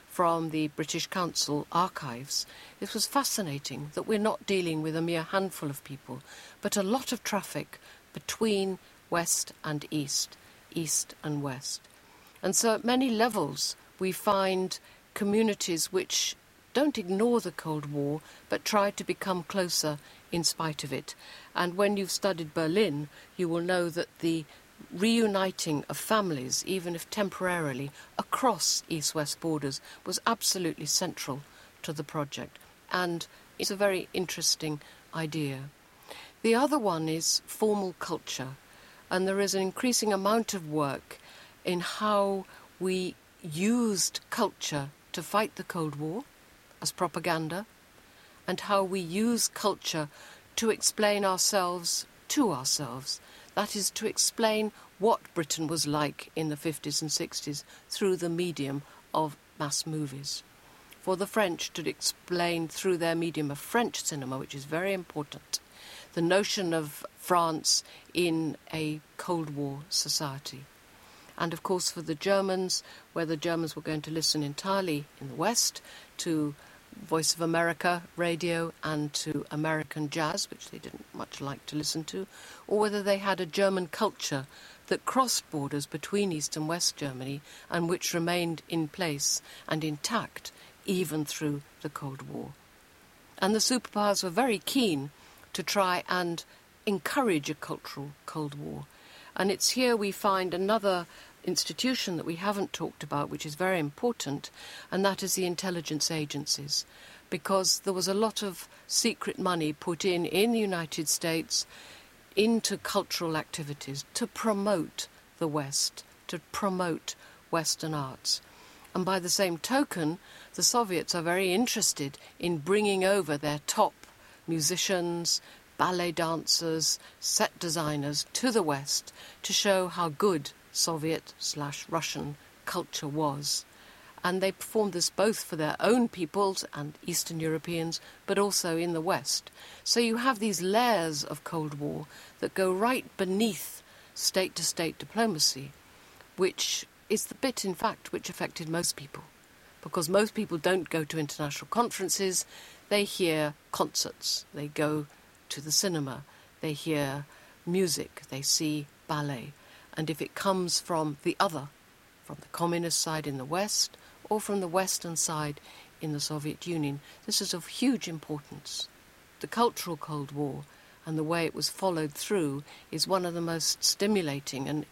from the british council archives it was fascinating that we're not dealing with a mere handful of people but a lot of traffic between west and east east and west and so at many levels we find communities which don't ignore the Cold War, but try to become closer in spite of it. And when you've studied Berlin, you will know that the reuniting of families, even if temporarily, across east west borders was absolutely central to the project. And it's a very interesting idea. The other one is formal culture. And there is an increasing amount of work in how we used culture to fight the Cold War. As propaganda, and how we use culture to explain ourselves to ourselves. That is to explain what Britain was like in the 50s and 60s through the medium of mass movies. For the French to explain through their medium of French cinema, which is very important, the notion of France in a Cold War society. And of course, for the Germans, whether the Germans were going to listen entirely in the West to Voice of America radio and to American jazz, which they didn't much like to listen to, or whether they had a German culture that crossed borders between East and West Germany and which remained in place and intact even through the Cold War. And the superpowers were very keen to try and. Encourage a cultural Cold War. And it's here we find another institution that we haven't talked about, which is very important, and that is the intelligence agencies. Because there was a lot of secret money put in in the United States into cultural activities to promote the West, to promote Western arts. And by the same token, the Soviets are very interested in bringing over their top musicians ballet dancers set designers to the west to show how good soviet slash russian culture was. and they performed this both for their own peoples and eastern europeans, but also in the west. so you have these layers of cold war that go right beneath state-to-state diplomacy, which is the bit, in fact, which affected most people. because most people don't go to international conferences. they hear concerts. they go. To the cinema, they hear music, they see ballet. And if it comes from the other, from the communist side in the West or from the Western side in the Soviet Union, this is of huge importance. The cultural Cold War and the way it was followed through is one of the most stimulating and